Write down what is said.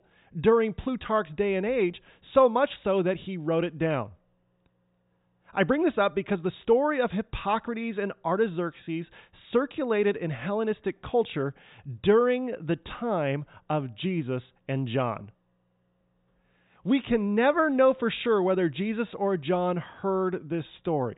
during Plutarch's day and age, so much so that he wrote it down. I bring this up because the story of Hippocrates and Artaxerxes circulated in Hellenistic culture during the time of Jesus and John. We can never know for sure whether Jesus or John heard this story.